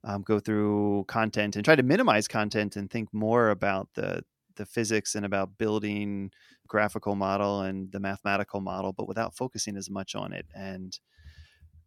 um, go through content and try to minimize content and think more about the the physics and about building a graphical model and the mathematical model, but without focusing as much on it. And